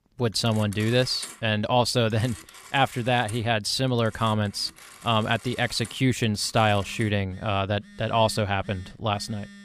would someone do this. And also then after that he had similar comments um, at the execution style shooting uh, that, that also happened last night.